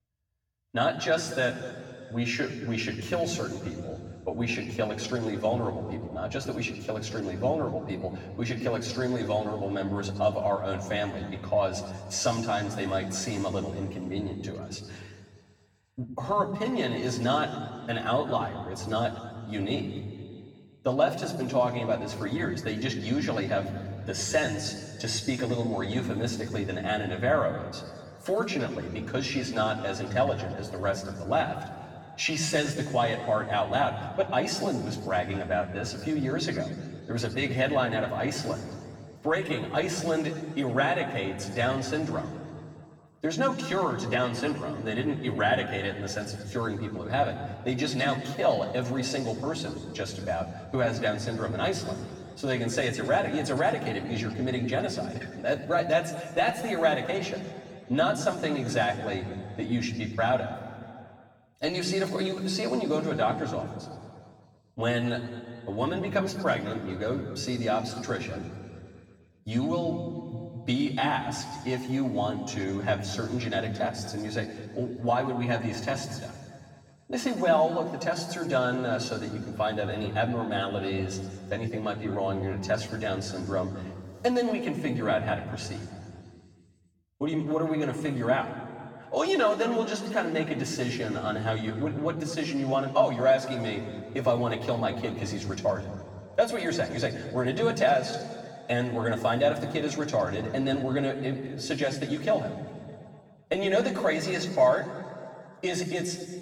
Not just that we should, we should kill certain people, but we should kill extremely vulnerable people. Not just that we should kill extremely vulnerable people, we should kill extremely vulnerable members of our own family because sometimes they might seem a little inconvenient to us. Her opinion is not an outlier. It's not unique. The left has been talking about this for years. They just usually have the sense to speak a little more euphemistically than Anna Navarro is. Fortunately, because she's not as intelligent as the rest of the left, she says the quiet part out loud. But Iceland was bragging about this a few years ago. There was a big headline out of Iceland, breaking Iceland eradicates Down syndrome. There's no cure to Down syndrome. They didn't eradicate it in the sense of curing people who have it. They just now kill every single person just about who has Down syndrome in Iceland, so they can say it's eradicated. It's eradicated because you're committing genocide. that, right, that's, that's the eradication, not something exactly that you should be proud of. And you see it, of course, you see it when you go into a doctor's office, when a woman becomes pregnant and you go see the obstetrician, you will be asked if you want to have certain genetic tests and you say well why would we have these tests done and they say well look the tests are done uh, so that you can find out any abnormalities if anything might be wrong you're going to test for down syndrome and then we can figure out how to proceed what, do you, what are we going to figure out oh you know then we'll just kind of make a decision on how you w- what decision you want oh you're asking me if i want to kill my kid because he's retarded that's what you're saying you're saying we're going to do a test and we're going to find out if the kid is retarded and then we're going to suggest that you kill him. And you know the craziest part is it's